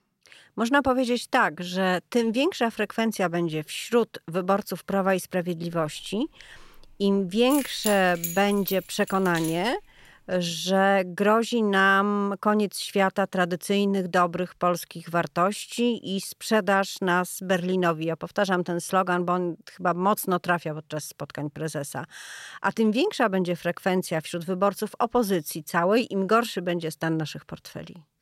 Można powiedzieć tak, że tym większa frekwencja będzie wśród wyborców Prawa i Sprawiedliwości, im większe będzie przekonanie. Że grozi nam koniec świata tradycyjnych, dobrych polskich wartości i sprzedaż nas Berlinowi. Ja powtarzam ten slogan, bo on chyba mocno trafia podczas spotkań prezesa. A tym większa będzie frekwencja wśród wyborców opozycji całej, im gorszy będzie stan naszych portfeli.